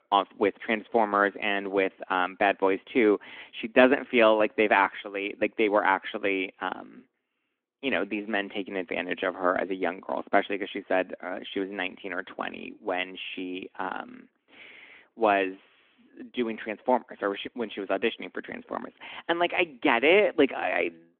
with Transformers and with um, Bad Boys too, she doesn't feel like they've actually like they were actually. um you know, these men taking advantage of her as a young girl, especially because she said uh, she was 19 or 20 when she um, was doing Transformers or she, when she was auditioning for Transformers. And like, I get it. Like, I. I